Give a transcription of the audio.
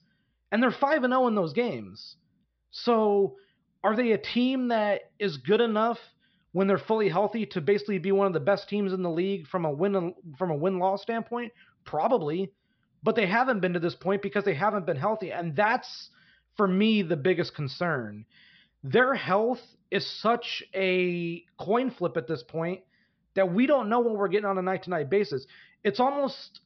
And they're 5 and 0 in those games. So are they a team that is good enough when they're fully healthy, to basically be one of the best teams in the league from a win from a win loss standpoint, probably. But they haven't been to this point because they haven't been healthy, and that's for me the biggest concern. Their health is such a coin flip at this point that we don't know what we're getting on a night to night basis. It's almost